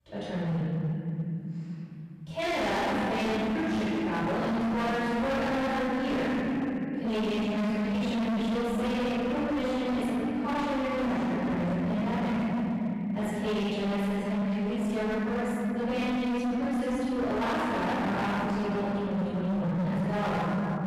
attorney. Canada has banned cruise ship travel in its waters for another year. Canadian transportation officials say the prohibition is a precautionary measure during the pandemic. As KHNS's Henry Lysia reports, the ban means cruises to Alaska are off the table in 2021 as well.